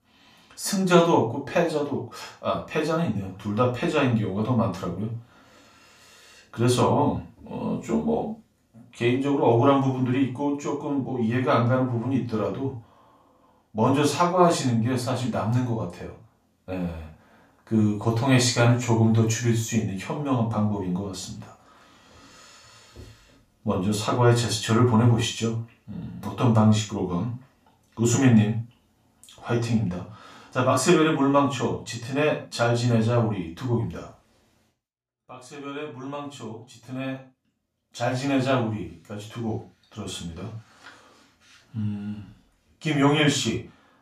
승자도 없고 패자도 없고, 아 패자는 있네요. 둘다 패자인 경우가 더 많더라고요. 그래서 어좀뭐 개인적으로 억울한 부분들이 있고 조금 뭐 이해가 안 가는 부분이 있더라도 먼저 사과하시는 게 사실 남는 것 같아요. 그 고통의 시간을 조금 더 줄일 수 있는 현명한 방법인 것 같습니다. 먼저 사과의 제스처를 보내 보시죠. 어떤 방식으로건 우수민님 화이팅입니다. 자 박세별의 물망초 짙은에 잘 지내자 우리 두 곡입니다. 박세별의 물망초 짙은에 잘 지내자 우리까지 두곡 들었습니다. 음, 김용일 씨